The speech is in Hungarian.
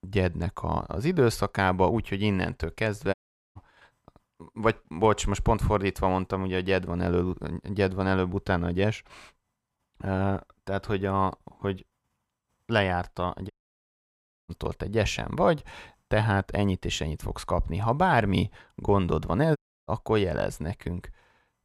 gyednek a, az időszakába, úgyhogy innentől kezdve vagy, bocs, most pont fordítva mondtam, hogy a gyed van előbb, után utána a hogy tehát, hogy, a, hogy lejárt a gyed mostantól te vagy, tehát ennyit és ennyit fogsz kapni. Ha bármi gondod van ezzel, akkor jelez nekünk.